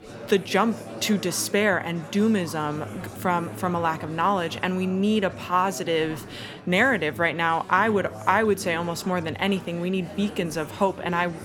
the jump to despair and doomism from from a lack of knowledge and we need a positive narrative right now. I would I would say almost more than anything, we need beacons of hope. And I